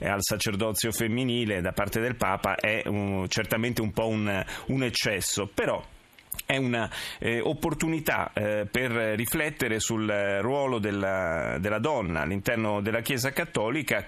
Al sacerdozio femminile da parte del Papa è un, certamente un po' un, un eccesso, però. È un'opportunità eh, eh, per riflettere sul ruolo della, della donna all'interno della Chiesa Cattolica,